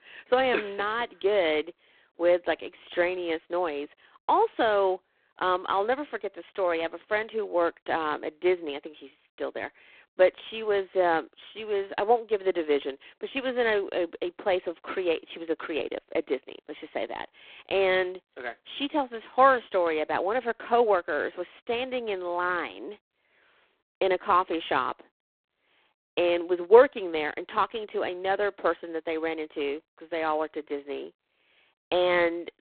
so I am not good with like extraneous noise. Also, um, I'll never forget this story. I have a friend who worked um, at Disney. I think she's still there, but she was uh, she was I won't give the division, but she was in a, a a place of create. She was a creative at Disney. Let's just say that. And okay. she tells this horror story about one of her coworkers was standing in line in a coffee shop and was working there and talking to another person that they ran into because they all worked at Disney. And